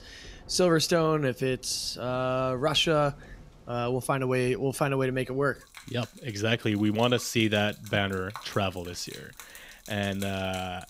silverstone if it's uh, russia uh, we'll find a way we'll find a way to make it work yep exactly we want to see that banner travel this year and